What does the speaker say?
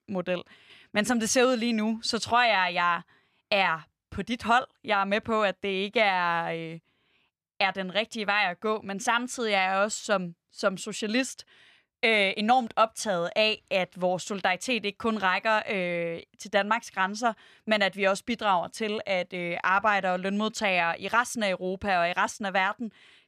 model. Men som det ser ud lige nu, så tror jeg, jeg er på dit hold. Jeg er med på, at det ikke er, øh, er den rigtige vej at gå. Men samtidig er jeg også som, som socialist øh, enormt optaget af, at vores solidaritet ikke kun rækker øh, til Danmarks grænser, men at vi også bidrager til, at øh, arbejdere og lønmodtagere i resten af Europa og i resten af verden